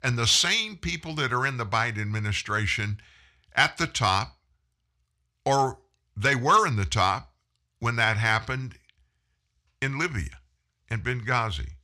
and the same people that are in the Biden administration at the top, or they were in the top when that happened. In Libya and Benghazi.